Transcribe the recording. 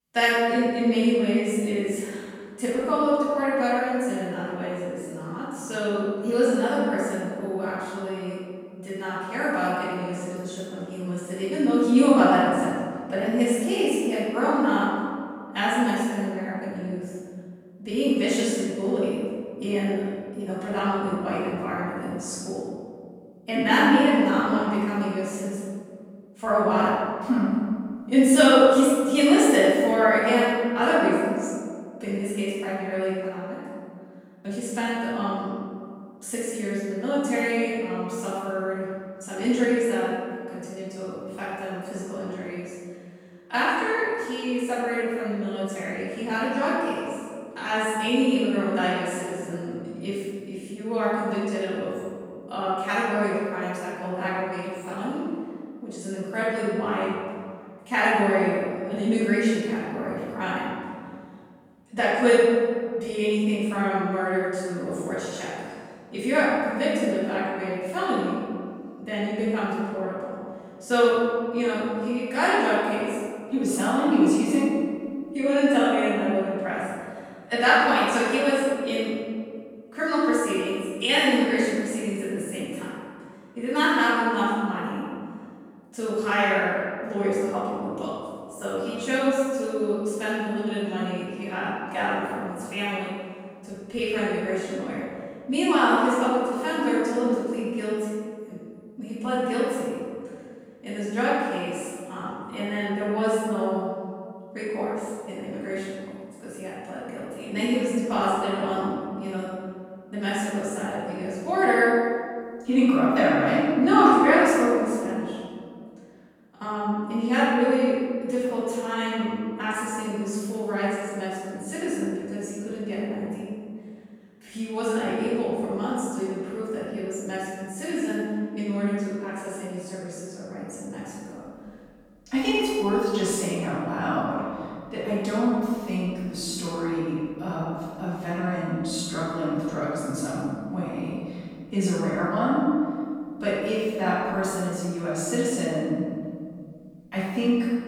that in in many ways is typical of deported veterans and in other ways it's not. So he was another person who actually did not care about getting US citizenship when he enlisted even though he knew about that incentive. But in his case he had grown up as a Mexican-American youth being viciously bullied in, you know, predominantly white environment in his school. And that made him not want to become a US citizen for a while. Hmm. And so he, he enlisted for again other reasons. In his case, primarily economic. He spent um, six years in the military, um, suffered some injuries that continued to affect him, physical injuries. After he separated from the military, he had a drug case. As any immigrant without US citizen, if, if you are convicted of a category of crimes that are called aggravated felony, which is an incredibly wide category, an immigration category of crime. That could be anything from murder to a forged check. If you're convicted of aggravated felony, then you become deportable. So, you know, he got a drug case. He was selling, he was using? He wouldn't tell me, and I wouldn't press. At that point, so he was in criminal proceedings and in immigration proceedings at the same time. He did not have enough money to hire lawyers to help him with both. So he chose to spend the limited money he had gathered from his family to pay for an immigration lawyer. Meanwhile, his public defender told him to plead guilty, and he pled guilty in his drug case. Um, and then there was no recourse in the immigration courts because he had pled guilty. And then he was deposited on, you know, the Mexico side of the U.S. border. He didn't grow up there, right? No, he barely spoke any Spanish, um, and he had really. Difficult time accessing his full rights as a Mexican citizen because he couldn't get an ID. He wasn't able for months to even prove that he was a Mexican citizen in order to access any services or rights in Mexico. I think it's worth just saying out loud that I don't think the story of a veteran struggling with drugs in some way is a rare one. But if that person is a U.S. citizen, I think.